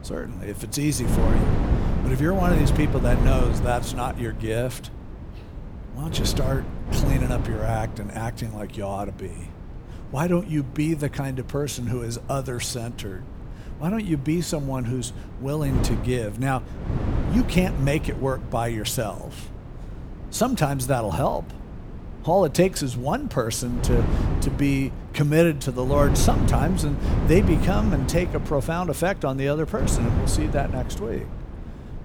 Certainly, if it's easy for you. But if you're one of these people that knows that's not your gift, why don't you start cleaning up your act and acting like you ought to be? Why don't you be the kind of person who is other centered? Why don't you be someone who's willing to give? Now, you can't make it work by yourself. Sometimes that'll help. All it takes is one person to, to be committed to the Lord sometimes, and they become and take a profound effect on the other person, and we'll see that next week.